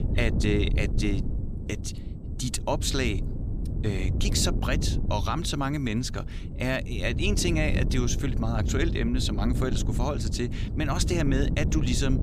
at, at, at, at dit opslag gik så bredt og ramte så mange mennesker, er en ting af, at det er jo selvfølgelig er et meget aktuelt emne, som mange forældre skulle forholde sig til, men også det her med, at du ligesom